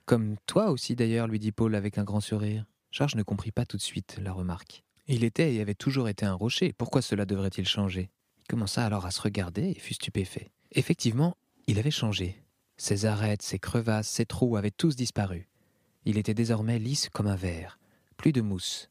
Comme toi aussi, d'ailleurs, lui dit Paul avec un grand sourire. Charles ne comprit pas tout de suite la remarque. Il était et avait toujours été un rocher. Pourquoi cela devrait-il changer Il commença alors à se regarder et fut stupéfait. Effectivement, il avait changé. Ses arêtes, ses crevasses, ses trous avaient tous disparu. Il était désormais lisse comme un verre. Plus de mousse,